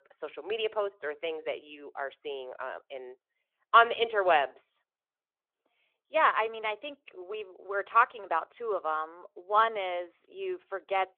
social media posts or things that you are seeing uh, in on the interwebs. Yeah, I mean, I think we we're talking about two of them. One is you forget